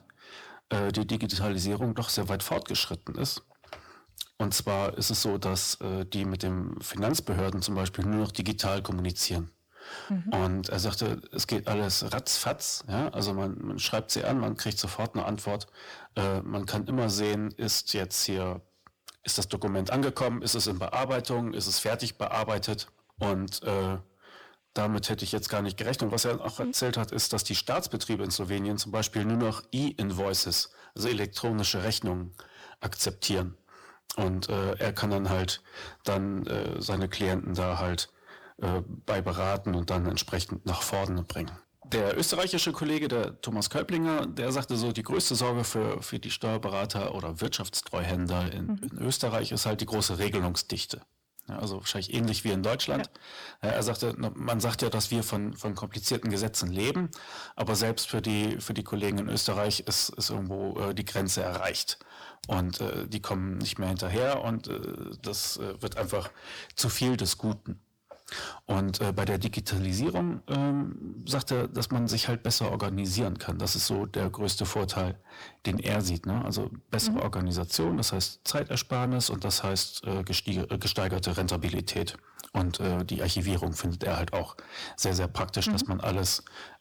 äh, die Digitalisierung doch sehr weit fortgeschritten ist. Und zwar ist es so, dass äh, die mit den Finanzbehörden zum Beispiel nur noch digital kommunizieren. Mhm. Und er sagte, es geht alles ratzfatz. Ja? Also man, man schreibt sie an, man kriegt sofort eine Antwort. Man kann immer sehen, ist jetzt hier, ist das Dokument angekommen, ist es in Bearbeitung, ist es fertig bearbeitet und äh, damit hätte ich jetzt gar nicht gerechnet. Und was er auch erzählt hat, ist, dass die Staatsbetriebe in Slowenien zum Beispiel nur noch E-Invoices, also elektronische Rechnungen akzeptieren. Und äh, er kann dann halt dann äh, seine Klienten da halt äh, bei beraten und dann entsprechend nach vorne bringen. Der österreichische Kollege, der Thomas Kölblinger, der sagte so, die größte Sorge für, für die Steuerberater oder Wirtschaftstreuhänder in, mhm. in Österreich ist halt die große Regelungsdichte. Ja, also wahrscheinlich ähnlich wie in Deutschland. Ja. Ja, er sagte, man sagt ja, dass wir von, von komplizierten Gesetzen leben, aber selbst für die, für die Kollegen in Österreich ist, ist irgendwo äh, die Grenze erreicht und äh, die kommen nicht mehr hinterher und äh, das äh, wird einfach zu viel des Guten. Und äh, bei der Digitalisierung ähm, sagt er, dass man sich halt besser organisieren kann. Das ist so der größte Vorteil, den er sieht. Ne? Also bessere mhm. Organisation, das heißt Zeitersparnis und das heißt äh, gestie- gesteigerte Rentabilität. Und äh, die Archivierung findet er halt auch sehr, sehr praktisch, mhm. dass man alles